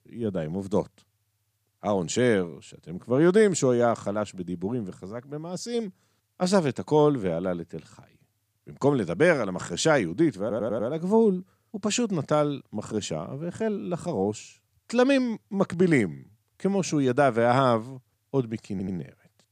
ידיים עובדות. ארון שר, שאתם כבר יודעים שהוא היה חלש בדיבורים וחזק במעשים, עזב את הכל ועלה לתל חי. במקום לדבר על המחרשה היהודית ועל הגבול, הוא פשוט נטל מחרשה והחל לחרוש תלמים מקבילים, כמו שהוא ידע ואהב עוד מכנרת.